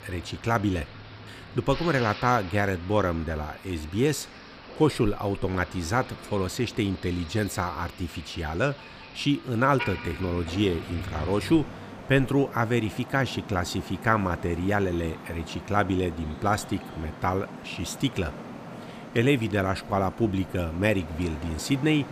reciclabile. După cum relata Garrett Borham de la SBS, coșul automatizat folosește inteligența artificială și, în altă tehnologie, infraroșu pentru a verifica și clasifica materialele reciclabile din plastic, metal și sticlă. Elevii de la școala publică Merrickville din Sydney